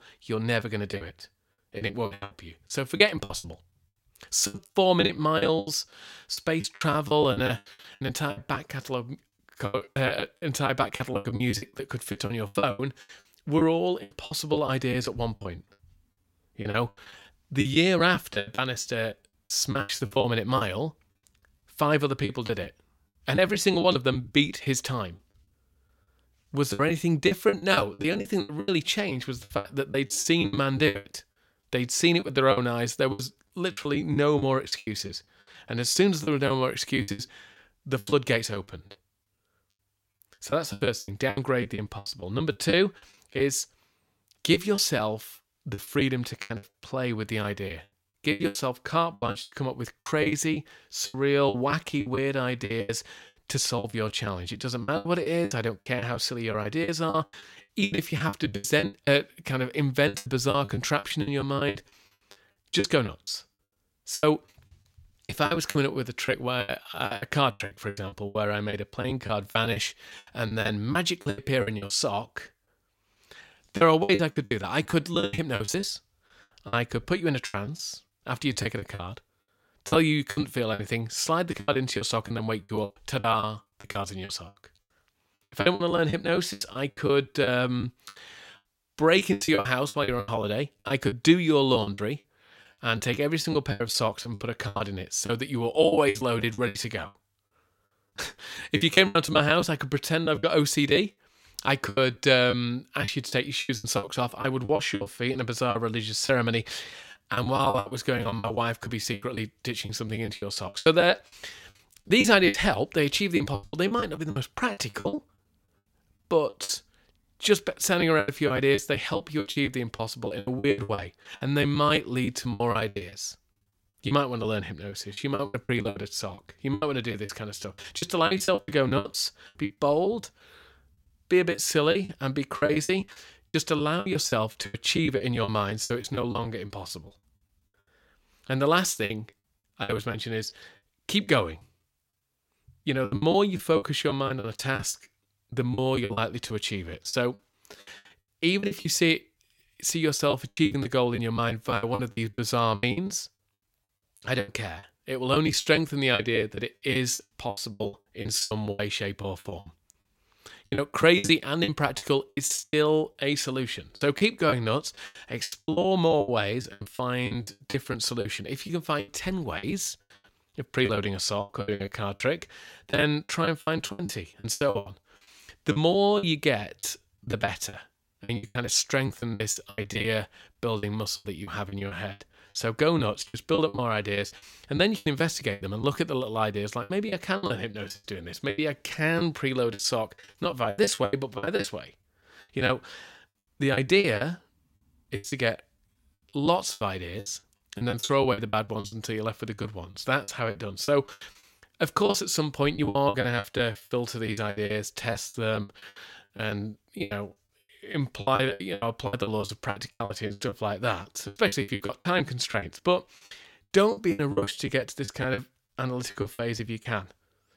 you're never going to do it. And it won't help you. So forget impossible, sub four-minute miles, space travel, and a, an entire back catalogue, uh, entire back catalogue of music that could fit on your phone. Were all impossible ideas at one point. You know, the year after Bannister smashed the four-minute mile, five other people did it, and every single one of them beat his time. Was there anything different? No. The only thing that really changed was the fact that they'd seen a man do it. They'd seen it with their own eyes. There was literally no more excuses. And as soon as there were no more excuses, the floodgates opened. So that's the first thing downgrade the impossible. Number two is give yourself the freedom to kind of play with the idea. Give yourself carte blanche to come up with crazy, surreal, wacky, weird ideas to solve your challenge. It doesn't matter what it is. I don't care how silly your ideas are even if you have to present, uh, kind of invent a bizarre contraption in your mind just go nuts so if i was coming up with a trick where uh, a card trick for example where i made a playing card vanish and then magically appear in your sock there are ways i could do that i could learn hypnosis i could put you in a trance after you have taken a card tell you you couldn't feel anything slide the card into your sock and then wake you up ta-da the card's in your sock if i don't want to learn hypnosis, i could um, break into your house while you're on holiday. i could do your laundry and take every single pair of socks and put a card in it so that you were always loaded, ready to go. if you came around to my house, i could pretend i've got ocd. i could um, ask you to take your shoes and socks off. i would wash your feet in a bizarre religious ceremony. and while that was going on, my wife could be secretly ditching something into your socks. so that these ideas help. they achieve the impossible. they might not be the most practical. But just sending around a few ideas, they help you achieve the impossible in a weird way. And they might lead to more ideas. You might wanna learn hypnosis. You might wanna preload a sock. You might wanna do this kind of stuff. Just allow yourself to go nuts, be bold, be a bit silly, and be crazy. Just allow yourself to achieve it in your mind so it's no longer impossible. And the last thing I always mention is keep going. You know, the more you focus your mind on a task, the more you're likely to achieve it. So, even if you see see yourself achieving the goal in your mind via one of these bizarre means, I don't care. It will only strengthen the idea that it is possible in some way, shape, or form. You know, crazy and impractical is still a solution. So keep going nuts, explore more ways, and find different solutions. If you can find ten ways of preloading a sock or doing a card trick, then try and find twenty, and so on. The more you get, the better, and you kind of strengthen this idea-building muscle that you have in your head. So go nuts, just build up more ideas, and then you can investigate them and look at the little ideas. Like maybe I can learn hypnosis doing this. Maybe I can preload a sock not via this way, but via this way. You know, the idea is to get lots of ideas and then throw away the bad ones until you're left with the good ones. That's how it done. So of course at some point you are going to have to filter these ideas test them and you know imply you know apply the laws of practicality and stuff like that especially if you've got time constraints but don't be in a rush to get to this kind of analytical phase if you can